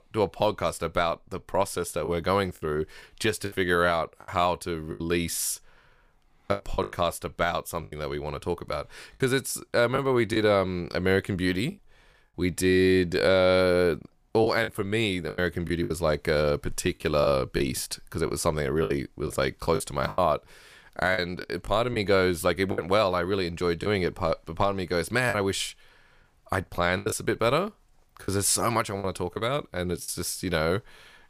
do a podcast about the process that we're going through just to figure out how to release a podcast about something that we want to talk about cuz it's i remember we did um american beauty we did all uh, oh, and for me american beauty was like a particular beast because it was something that really was like close to my heart and part of me goes like it went well i really enjoyed doing it but part of me goes man i wish i'd planned this a bit better because there's so much i want to talk about and it's just you know